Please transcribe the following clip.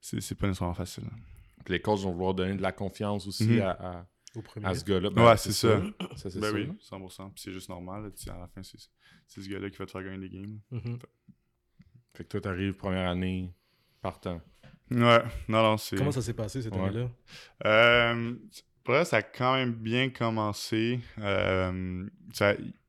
c'est c'est pas nécessairement facile hein. Les coachs vont vouloir donner de la confiance aussi mmh. à, à, Au premier. à ce gars-là. Ben, ouais, c'est, c'est ça. ça c'est ben ça, c'est oui, ça, 100%. Puis c'est juste normal. Là, à la fin, c'est, c'est ce gars-là qui va te faire gagner des games. Mmh. Fait... fait que toi, tu arrives première année partant. Ouais, non, non, c'est. Comment ça s'est passé cette année-là? Ouais. Euh, pour ça, ça a quand même bien commencé. Euh, ça...